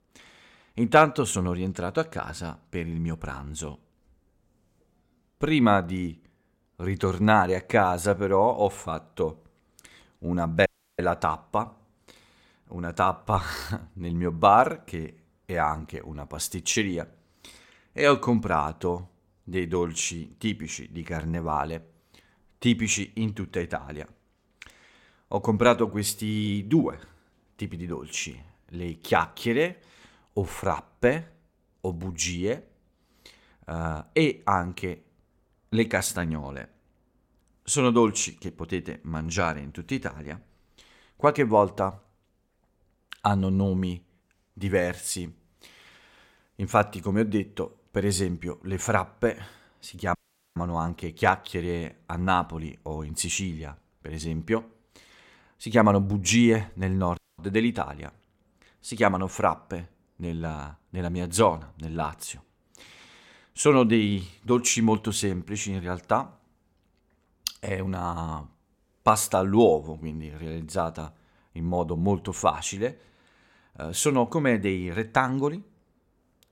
intanto sono rientrato a casa per il mio pranzo prima di Ritornare a casa però ho fatto una bella tappa, una tappa nel mio bar che è anche una pasticceria e ho comprato dei dolci tipici di carnevale, tipici in tutta Italia. Ho comprato questi due tipi di dolci, le chiacchiere o frappe o bugie uh, e anche le castagnole. Sono dolci che potete mangiare in tutta Italia, qualche volta hanno nomi diversi, infatti come ho detto per esempio le frappe si chiamano anche chiacchiere a Napoli o in Sicilia per esempio, si chiamano bugie nel nord dell'Italia, si chiamano frappe nella, nella mia zona, nel Lazio. Sono dei dolci molto semplici in realtà è una pasta all'uovo, quindi realizzata in modo molto facile. Eh, sono come dei rettangoli